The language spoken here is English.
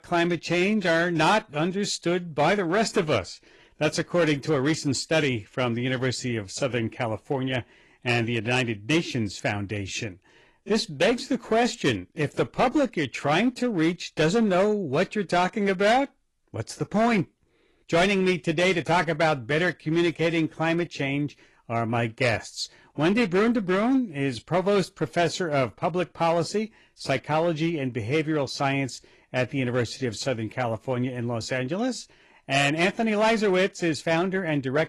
climate change are not understood by the rest of us. That's according to a recent study from the University of Southern California and the United Nations Foundation. This begs the question if the public you're trying to reach doesn't know what you're talking about, what's the point? Joining me today to talk about better communicating climate change are my guests wendy brune de is provost professor of public policy psychology and behavioral science at the university of southern california in los angeles and anthony Leiserwitz is founder and